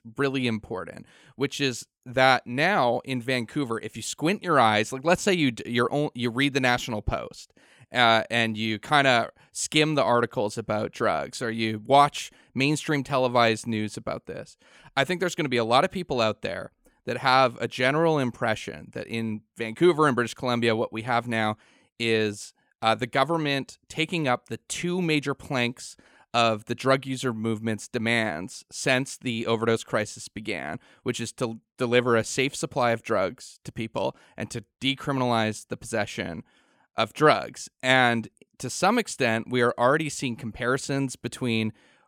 really important which is that now in vancouver if you squint your eyes like let's say you your own, you read the national post uh, and you kind of skim the articles about drugs or you watch mainstream televised news about this i think there's going to be a lot of people out there that have a general impression that in vancouver and british columbia what we have now is uh, the government taking up the two major planks of the drug user movement's demands since the overdose crisis began, which is to deliver a safe supply of drugs to people and to decriminalize the possession of drugs, and to some extent, we are already seeing comparisons between,